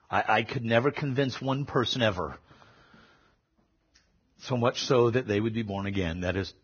I, I could never convince one person ever so much so that they would be born again. That is